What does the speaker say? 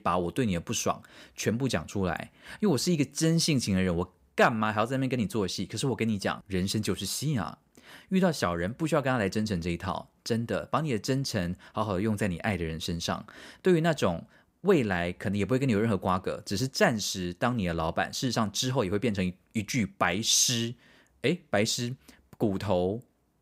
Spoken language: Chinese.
把我对你的不爽全部讲出来，因为我是一个真性情的人。我。干嘛还要在那边跟你做戏？可是我跟你讲，人生就是戏啊！遇到小人，不需要跟他来真诚这一套，真的，把你的真诚好好的用在你爱的人身上。对于那种未来可能也不会跟你有任何瓜葛，只是暂时当你的老板，事实上之后也会变成一具白尸。哎，白尸，骨头